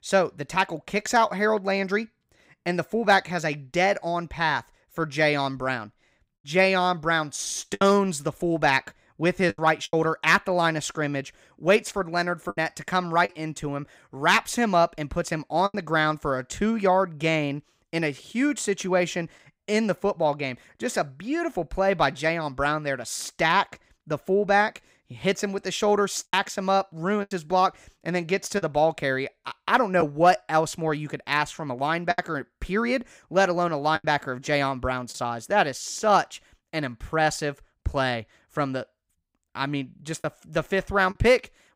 So the tackle kicks out Harold Landry, and the fullback has a dead on path for Jayon Brown. Jayon Brown stones the fullback. With his right shoulder at the line of scrimmage, waits for Leonard Fournette to come right into him, wraps him up, and puts him on the ground for a two yard gain in a huge situation in the football game. Just a beautiful play by Jayon Brown there to stack the fullback. He hits him with the shoulder, stacks him up, ruins his block, and then gets to the ball carry. I, I don't know what else more you could ask from a linebacker, period, let alone a linebacker of Jayon Brown's size. That is such an impressive play from the I mean, just the, the fifth round pick,